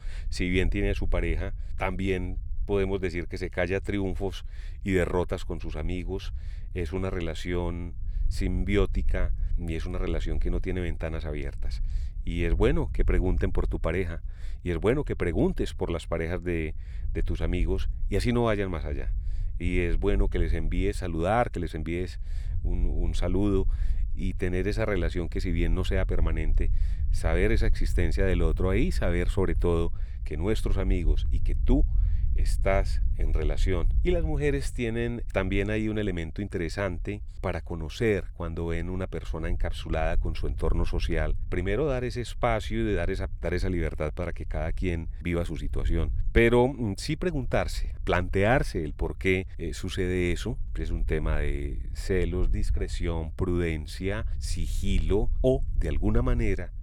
si bien tiene a su pareja, también podemos decir que se calla triunfos y derrotas con sus amigos, es una relación simbiótica, y es una relación que no tiene ventanas abiertas. Y es bueno que pregunten por tu pareja. Y es bueno que preguntes por las parejas de, de tus amigos. Y así no vayan más allá. Y es bueno que les envíes saludar. Que les envíes un, un saludo. Y tener esa relación que si bien no sea permanente. Saber esa existencia del otro ahí. Saber sobre todo que nuestros amigos y que tú... Estás en relación. Y las mujeres tienen también ahí un elemento interesante para conocer cuando ven una persona encapsulada con su entorno social. Primero, dar ese espacio y de dar, esa, dar esa libertad para que cada quien viva su situación. Pero sí preguntarse, plantearse el por qué eh, sucede eso, que pues es un tema de celos, discreción, prudencia, sigilo, o de alguna manera